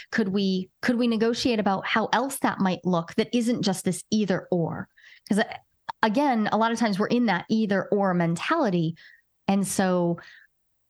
could we could we negotiate about how else that might look that isn't just this either or because again a lot of times we're in that either or mentality and so